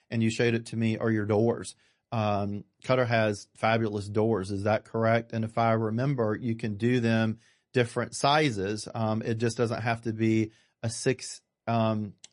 and you showed it to me are your doors um cutter has fabulous doors is that correct and if i remember you can do them different sizes um it just doesn't have to be a six um